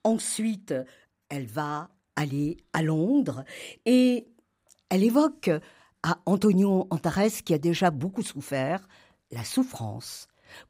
ensuite elle va aller à Londres et elle évoque à Antonio Antares qui a déjà beaucoup souffert la souffrance.